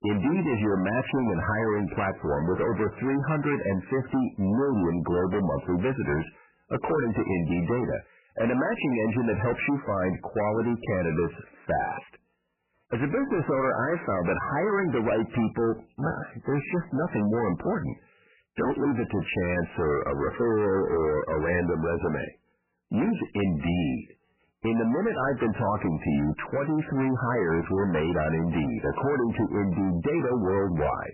Indeed is your matching and hiring platform with over 350 million global monthly visitors. According to Indeed Data, and a matching engine that helps you find quality candidates fast. As a business owner, I've found that hiring the right people, well, there's just nothing more important. Don't leave it to chance or a referral or a random resume. Use Indeed. In the minute I've been talking to you, 23 hires were made on Indeed, according to Indeed Data